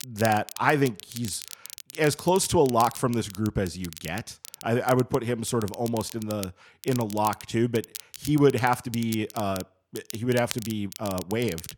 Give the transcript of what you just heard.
that I think he's as close to a lock from this group as you get. I, I would put him sort of almost in the in a lock too, but he would have to be uh, he would have to be uh, waived